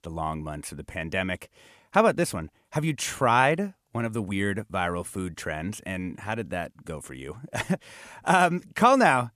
the long months of the pandemic? How about this one? Have you tried one of the weird viral food trends? And how did that go for you? um, call now.